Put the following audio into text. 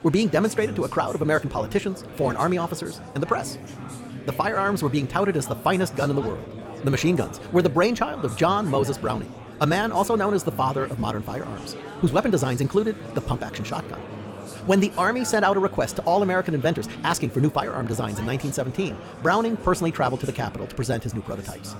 were being demonstrated to a crowd of American politicians, foreign army officers, and the press. The firearms were being touted as the finest gun in the world. The machine guns were the brainchild of John Moses Browning, a man also known as the father of modern firearms, whose weapon designs included the pump action shotgun. When the Army sent out a request to all American inventors asking for new firearm designs in 1917, Browning personally traveled to the Capitol to present his new prototypes.